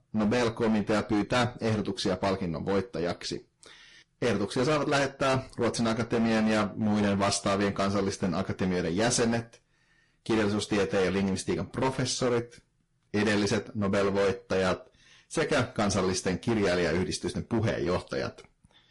Nobel-komitea pyytää ehdotuksia palkinnon voittajaksi. Ehdotuksia saavat lähettää Ruotsin akatemian ja muiden vastaavien kansallisten akatemioiden jäsenet, kirjallisuustieteen ja lingvistiikan professorit, edelliset Nobel-voittajat, sekä kansallisten kirjailijayhdistysten puheenjohtajat.